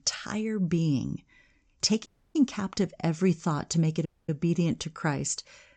being taking captive every thought to make it obedient to christ